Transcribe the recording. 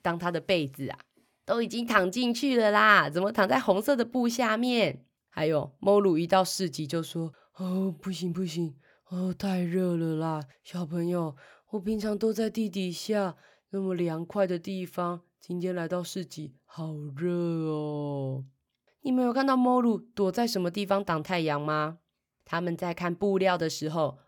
当他的被子啊？都已经躺进去了啦，怎么躺在红色的布下面？还有，毛鲁一到市集就说：“哦，不行不行，哦，太热了啦，小朋友。”我平常都在地底下那么凉快的地方，今天来到市集，好热哦！你们有看到毛鲁躲在什么地方挡太阳吗？他们在看布料的时候